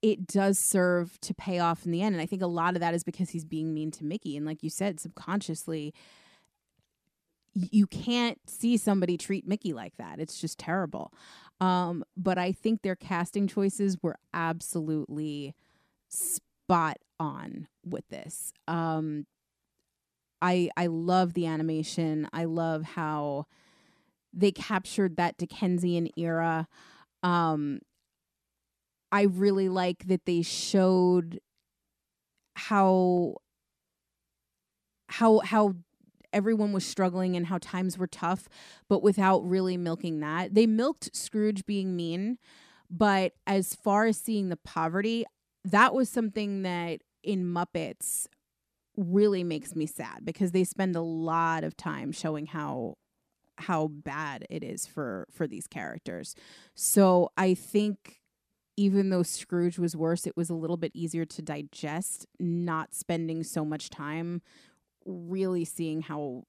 it does serve to pay off in the end. And I think a lot of that is because he's being mean to Mickey. And like you said, subconsciously, you can't see somebody treat Mickey like that. It's just terrible. Um, but I think their casting choices were absolutely spot on with this. Um I I love the animation. I love how they captured that Dickensian era. Um I really like that they showed how how how everyone was struggling and how times were tough but without really milking that. They milked Scrooge being mean, but as far as seeing the poverty, that was something that in muppets really makes me sad because they spend a lot of time showing how how bad it is for for these characters. So I think even though Scrooge was worse it was a little bit easier to digest not spending so much time really seeing how